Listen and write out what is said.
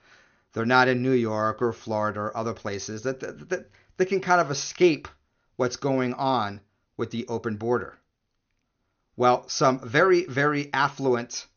they're not in New York or Florida or other places that, that, that they can kind of escape what's going on with the open border. Well, some very, very affluent